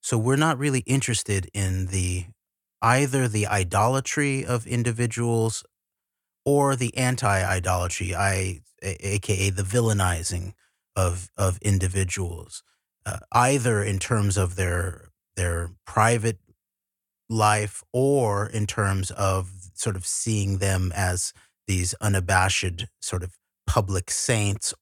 So we're not really interested in the either the idolatry of individuals or the anti-idolatry I a, aka the villainizing of of individuals uh, either in terms of their their private life or in terms of sort of seeing them as, these unabashed sort of public saints